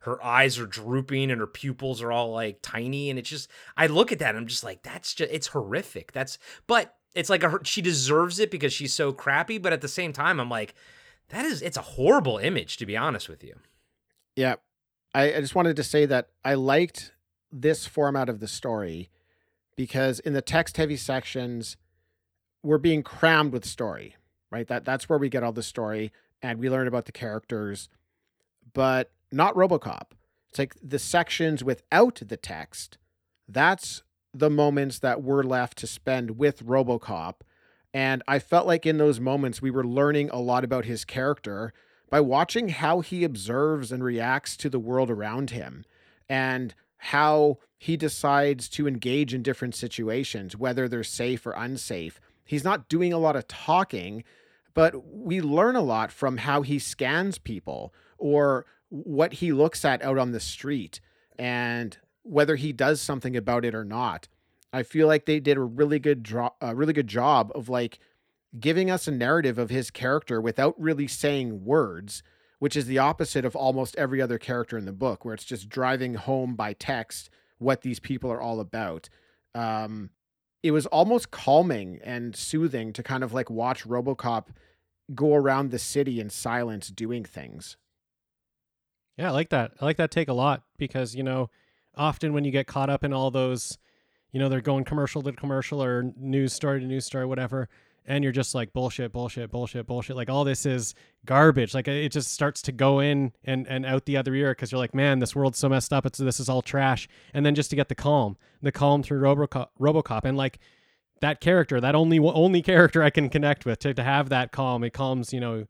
her eyes are drooping and her pupils are all like tiny. And it's just, I look at that and I'm just like, that's just, it's horrific. That's, but it's like a she deserves it because she's so crappy. But at the same time, I'm like, that is, it's a horrible image to be honest with you. Yep. Yeah. I just wanted to say that I liked this format of the story because in the text heavy sections, we're being crammed with story, right? that That's where we get all the story and we learn about the characters. But not Robocop. It's like the sections without the text, that's the moments that we're left to spend with Robocop. And I felt like in those moments, we were learning a lot about his character by watching how he observes and reacts to the world around him and how he decides to engage in different situations whether they're safe or unsafe he's not doing a lot of talking but we learn a lot from how he scans people or what he looks at out on the street and whether he does something about it or not i feel like they did a really good dro- a really good job of like Giving us a narrative of his character without really saying words, which is the opposite of almost every other character in the book, where it's just driving home by text what these people are all about. Um, it was almost calming and soothing to kind of like watch Robocop go around the city in silence doing things. Yeah, I like that. I like that take a lot because, you know, often when you get caught up in all those, you know, they're going commercial to commercial or news story to news story, whatever. And you're just like bullshit, bullshit, bullshit, bullshit. Like all this is garbage. Like it just starts to go in and, and out the other ear because you're like, man, this world's so messed up. It's, this is all trash. And then just to get the calm, the calm through RoboCop, Robocop. and like that character, that only only character I can connect with to, to have that calm. It calms you know